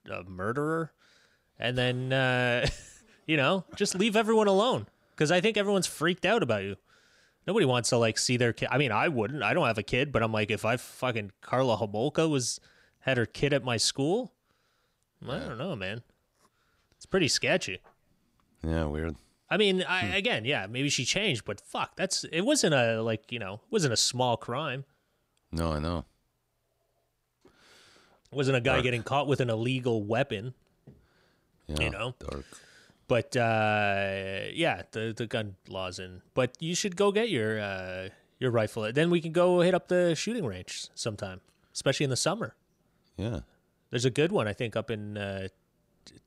a murderer. And then, uh, you know, just leave everyone alone because I think everyone's freaked out about you. Nobody wants to like see their kid. I mean, I wouldn't. I don't have a kid, but I'm like, if I fucking Carla Habolka was had her kid at my school, well, I don't know, man. It's pretty sketchy. Yeah, weird. I mean, I, again, yeah, maybe she changed, but fuck, that's, it wasn't a, like, you know, it wasn't a small crime. No, I know. It wasn't a guy dark. getting caught with an illegal weapon, yeah, you know. dark. But, uh, yeah, the the gun laws and, but you should go get your, uh, your rifle. Then we can go hit up the shooting range sometime, especially in the summer. Yeah. There's a good one, I think, up in uh,